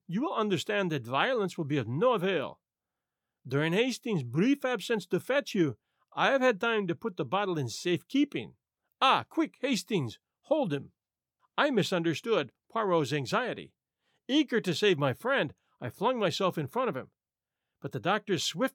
you will understand that violence will be of no avail. During Hastings' brief absence to fetch you, I have had time to put the bottle in safe keeping. Ah, quick, Hastings, hold him! I misunderstood Poirot's anxiety. Eager to save my friend, I flung myself in front of him. But the doctor's